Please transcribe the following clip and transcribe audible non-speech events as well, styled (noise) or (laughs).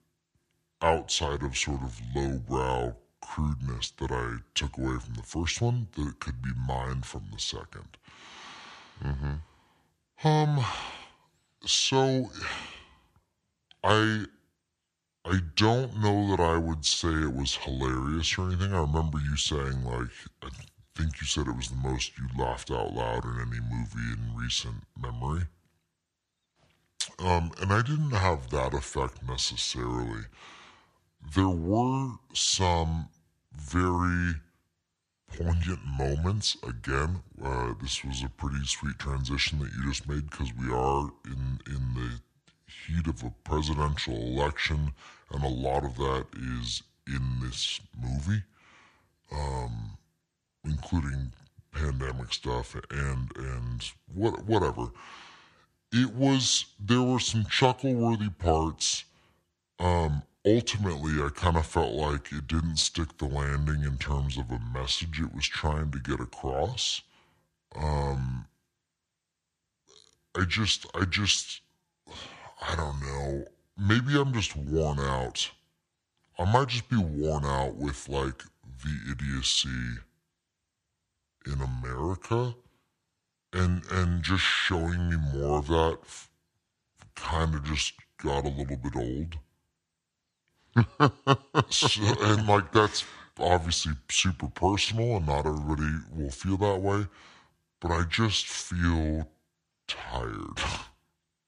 outside of sort of lowbrow crudeness that I took away from the first one that it could be mine from the second. Mm-hmm. Um, so i I don't know that I would say it was hilarious or anything. I remember you saying like I think you said it was the most you laughed out loud in any movie in recent memory. Um, and I didn't have that effect necessarily. There were some very poignant moments. Again, uh, this was a pretty sweet transition that you just made because we are in, in the heat of a presidential election, and a lot of that is in this movie, um, including pandemic stuff and and what, whatever. It was. There were some chuckle worthy parts. Um, ultimately, I kind of felt like it didn't stick the landing in terms of a message it was trying to get across. Um, I just. I just. I don't know. Maybe I'm just worn out. I might just be worn out with like the idiocy in America and and just showing me more of that f- kind of just got a little bit old. (laughs) so, and like that's obviously super personal and not everybody will feel that way, but I just feel tired